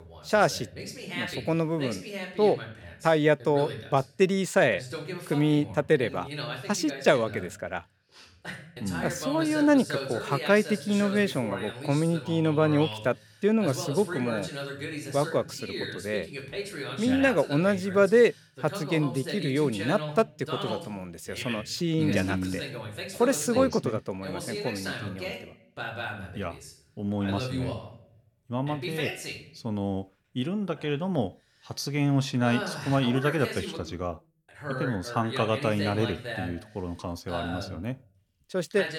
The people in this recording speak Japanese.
シャーシの底の部分とタイヤとバッテリーさえ組み立てれば走っちゃうわけですから,、うん、からそういう何かこう破壊的イノベーションが僕コミュニティの場に起きたっていうのがすごくもうワクワクすることでみんなが同じ場で発言できるようになったってことだと思うんですよそのシーンじゃなくて。うんこれすごいことだと思いません、すね、コミュニティにおいてはいや、思いますね。今まで、そのいるんだけれども、発言をしない、そこまでいるだけだった人たちが、やっぱりもう参加型になれるっていうところの可能性はありますよね。そして